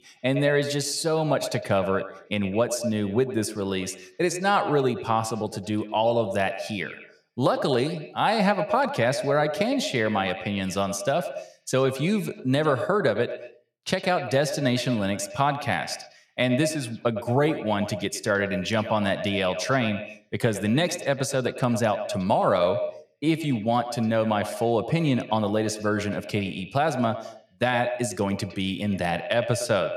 and there is just so much to cover in what's new with this release that it's not really possible to do all of that here. Luckily, I have a podcast where I can share my opinions on stuff. So if you've never heard of it, Check out Destination Linux podcast. And this is a great one to get started and jump on that DL train because the next episode that comes out tomorrow, if you want to know my full opinion on the latest version of KDE Plasma, that is going to be in that episode.